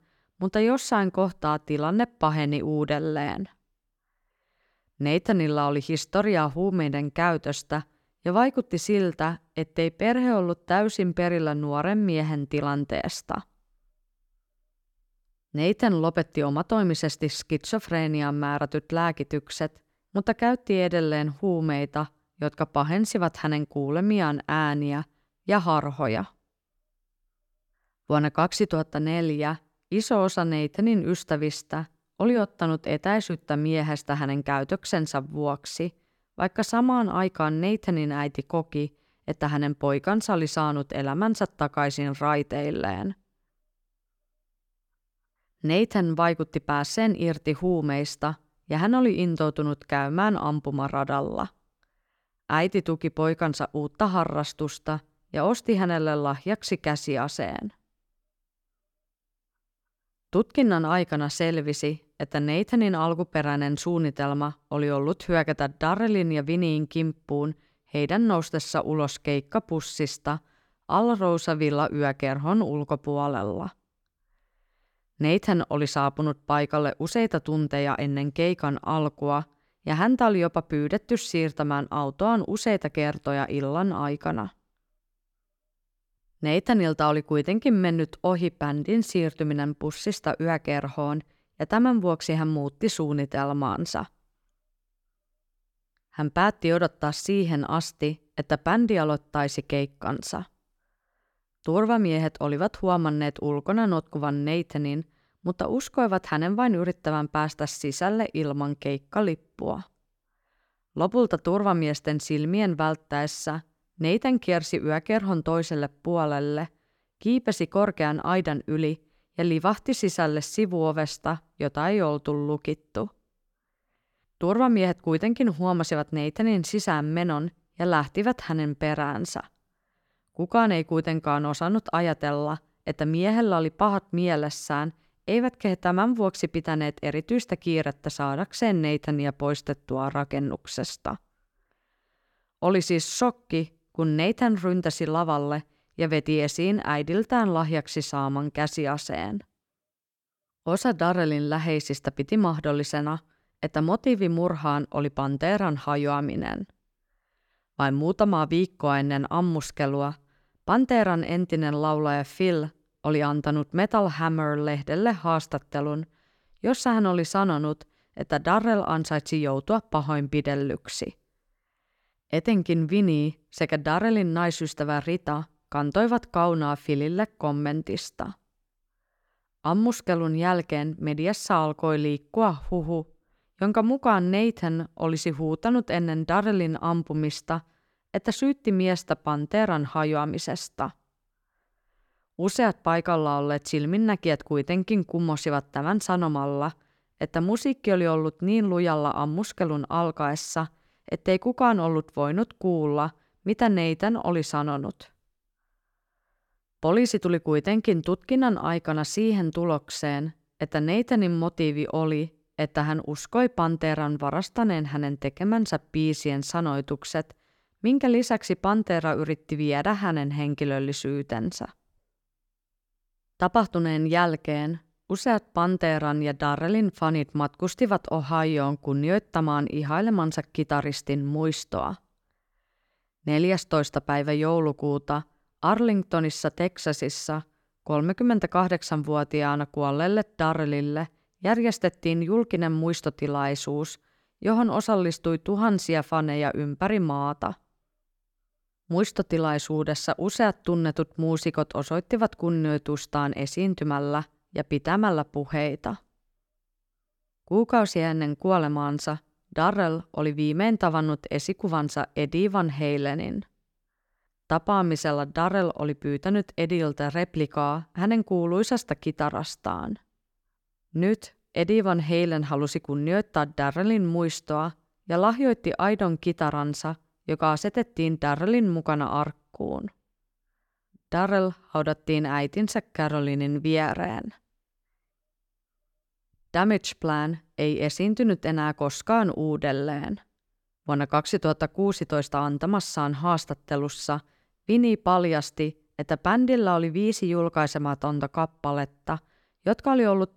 mutta jossain kohtaa tilanne paheni uudelleen. Nathanilla oli historiaa huumeiden käytöstä ja vaikutti siltä, ettei perhe ollut täysin perillä nuoren miehen tilanteesta. Neiten lopetti omatoimisesti skitsofreniaan määrätyt lääkitykset, mutta käytti edelleen huumeita, jotka pahensivat hänen kuulemiaan ääniä ja harhoja. Vuonna 2004 iso osa Neitenin ystävistä oli ottanut etäisyyttä miehestä hänen käytöksensä vuoksi, vaikka samaan aikaan Neitenin äiti koki, että hänen poikansa oli saanut elämänsä takaisin raiteilleen. Neitän vaikutti pääsen irti huumeista, ja hän oli intoutunut käymään ampumaradalla. Äiti tuki poikansa uutta harrastusta ja osti hänelle lahjaksi käsiaseen. Tutkinnan aikana selvisi, että Nathanin alkuperäinen suunnitelma oli ollut hyökätä Darrelin ja Viniin kimppuun heidän noustessa ulos keikkapussista Al-Rousavilla yökerhon ulkopuolella. Nathan oli saapunut paikalle useita tunteja ennen keikan alkua, ja häntä oli jopa pyydetty siirtämään autoaan useita kertoja illan aikana. Nathanilta oli kuitenkin mennyt ohi bändin siirtyminen pussista yökerhoon, ja tämän vuoksi hän muutti suunnitelmaansa. Hän päätti odottaa siihen asti, että bändi aloittaisi keikkansa. Turvamiehet olivat huomanneet ulkona notkuvan neitenin, mutta uskoivat hänen vain yrittävän päästä sisälle ilman keikkalippua. Lopulta Turvamiesten silmien välttäessä Neiten kiersi yökerhon toiselle puolelle, kiipesi korkean aidan yli ja livahti sisälle sivuovesta, jota ei oltu lukittu. Turvamiehet kuitenkin huomasivat neitenin sisään menon ja lähtivät hänen peräänsä. Kukaan ei kuitenkaan osannut ajatella, että miehellä oli pahat mielessään, eivätkä he tämän vuoksi pitäneet erityistä kiirettä saadakseen Neitania poistettua rakennuksesta. Oli siis sokki, kun Neitän ryntäsi lavalle ja veti esiin äidiltään lahjaksi saaman käsiaseen. Osa Darelin läheisistä piti mahdollisena, että motiivi murhaan oli panteeran hajoaminen. Vain muutamaa viikkoa ennen ammuskelua Panteran entinen laulaja Phil oli antanut Metal Hammer-lehdelle haastattelun, jossa hän oli sanonut, että Darrell ansaitsi joutua pahoinpidellyksi. Etenkin Vini sekä Darrellin naisystävä Rita kantoivat kaunaa Philille kommentista. Ammuskelun jälkeen mediassa alkoi liikkua huhu, jonka mukaan Nathan olisi huutanut ennen Darrellin ampumista – että syytti miestä panteran hajoamisesta. Useat paikalla olleet silminnäkijät kuitenkin kummosivat tämän sanomalla, että musiikki oli ollut niin lujalla ammuskelun alkaessa, ettei kukaan ollut voinut kuulla, mitä neitän oli sanonut. Poliisi tuli kuitenkin tutkinnan aikana siihen tulokseen, että Neitänin motiivi oli, että hän uskoi Panteran varastaneen hänen tekemänsä piisien sanoitukset minkä lisäksi Pantera yritti viedä hänen henkilöllisyytensä. Tapahtuneen jälkeen useat Panteran ja Darrelin fanit matkustivat Ohioon kunnioittamaan ihailemansa kitaristin muistoa. 14. päivä joulukuuta Arlingtonissa, Teksasissa, 38-vuotiaana kuolleelle Darrelille järjestettiin julkinen muistotilaisuus, johon osallistui tuhansia faneja ympäri maata. Muistotilaisuudessa useat tunnetut muusikot osoittivat kunnioitustaan esiintymällä ja pitämällä puheita. Kuukausi ennen kuolemaansa Darrell oli viimein tavannut esikuvansa Eddie Van Halenin. Tapaamisella Darrell oli pyytänyt Ediltä replikaa hänen kuuluisasta kitarastaan. Nyt Eddie Van Halen halusi kunnioittaa Darrellin muistoa ja lahjoitti aidon kitaransa – joka asetettiin Darrellin mukana arkkuun. Darrell haudattiin äitinsä Carolinin viereen. Damage Plan ei esiintynyt enää koskaan uudelleen. Vuonna 2016 antamassaan haastattelussa Vini paljasti, että bändillä oli viisi julkaisematonta kappaletta, jotka oli ollut